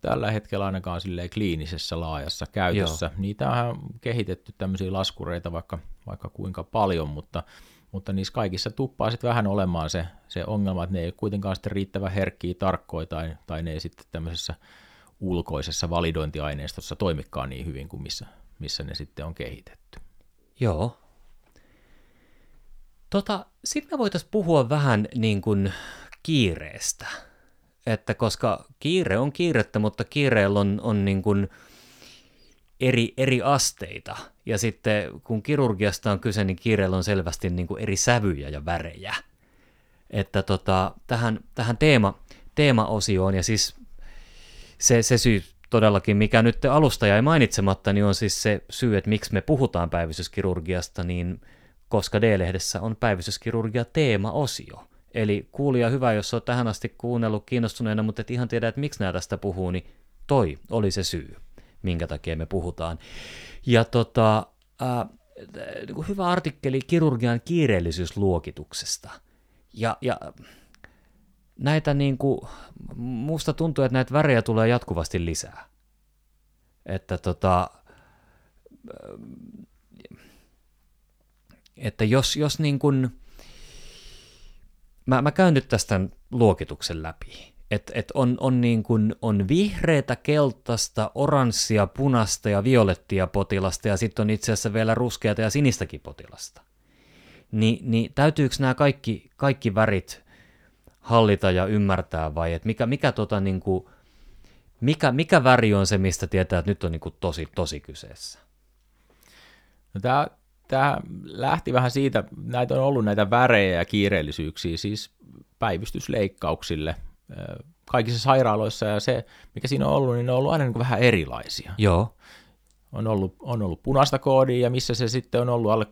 tällä hetkellä ainakaan kliinisessä laajassa käytössä. Niitä on kehitetty tämmöisiä laskureita vaikka, vaikka kuinka paljon, mutta, mutta niissä kaikissa tuppaa sitten vähän olemaan se, se ongelma, että ne ei ole kuitenkaan riittävä riittävän herkkiä tarkkoja tai, tai ne ei sitten tämmöisessä ulkoisessa validointiaineistossa toimikaan niin hyvin kuin missä, missä ne sitten on kehitetty. Joo. Tota, sitten me voitaisiin puhua vähän niin kuin kiireestä. Että koska kiire on kiirettä, mutta kiireellä on, on niin kuin eri, eri asteita. Ja sitten kun kirurgiasta on kyse, niin kiireellä on selvästi niin kuin eri sävyjä ja värejä. Että tota, tähän, tähän teema, teema-osioon, ja siis se, se syy todellakin, mikä nyt te alusta jäi mainitsematta, niin on siis se syy, että miksi me puhutaan päivisyskirurgiasta, niin koska D-lehdessä on päivyskirurgia teema-osio. Eli kuulija hyvä, jos olet tähän asti kuunnellut kiinnostuneena, mutta et ihan tiedä, että miksi nämä tästä puhuu, niin toi oli se syy, minkä takia me puhutaan. Ja tota, äh, hyvä artikkeli kirurgian kiireellisyysluokituksesta. Ja, ja näitä niin kuin, tuntuu, että näitä värejä tulee jatkuvasti lisää. Että tota, äh, että jos, jos niin kuin, Mä, mä, käyn nyt tästä luokituksen läpi. että et on on, niin kun, on vihreätä, keltaista, oranssia, punasta ja violettia potilasta ja sitten on itse asiassa vielä ruskeata ja sinistäkin potilasta. Ni, niin täytyykö nämä kaikki, kaikki värit hallita ja ymmärtää vai et mikä, mikä, tuota niin kun, mikä, mikä väri on se, mistä tietää, että nyt on niin tosi, tosi kyseessä? That- tämä lähti vähän siitä, näitä on ollut näitä värejä ja kiireellisyyksiä, siis päivystysleikkauksille kaikissa sairaaloissa, ja se, mikä siinä on ollut, niin ne on ollut aina niin vähän erilaisia. Joo. On ollut, on ollut punaista koodia, ja missä se sitten on ollut alle